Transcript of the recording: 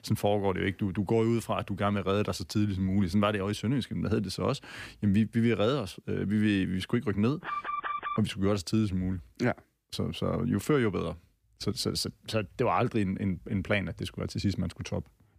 Sådan foregår det jo ikke. Du, du går jo ud fra, at du gerne vil redde dig så tidligt som muligt. Sådan var det jo i Sønderjyskab, men der hed det så også. Jamen, vi, vi vil redde os. Vi, vi, vi skulle ikke rykke ned, og vi skulle gøre det så tidligt som muligt. Ja. Så, så jo før, jo bedre. Så, så, så, så, så det var aldrig en, en plan, at det skulle være til sidst, man skulle top.